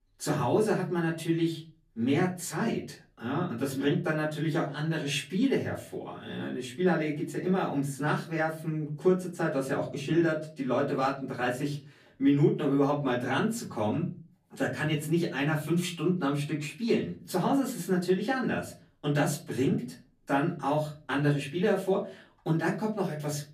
zu Hause hat man natürlich mehr Zeit. Ja, und das bringt dann natürlich auch andere Spiele hervor. In der Spielhalle geht es ja immer ums Nachwerfen, kurze Zeit, das hast ja auch geschildert, die Leute warten 30 Minuten, um überhaupt mal dran zu kommen. Da kann jetzt nicht einer fünf Stunden am Stück spielen. Zu Hause ist es natürlich anders. Und das bringt dann auch andere Spiele hervor. Und dann kommt noch etwas